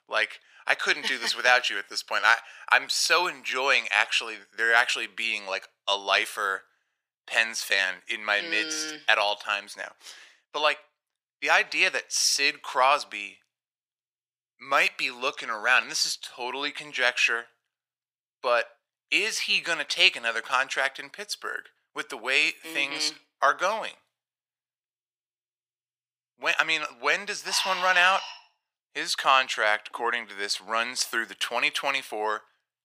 like i couldn't do this without you at this point i i'm so enjoying actually they're actually being like a lifer Penns fan in my midst Mm. at all times now. But like the idea that Sid Crosby might be looking around, and this is totally conjecture, but is he gonna take another contract in Pittsburgh with the way Mm -hmm. things are going? When I mean, when does this one run out? His contract, according to this, runs through the 2024,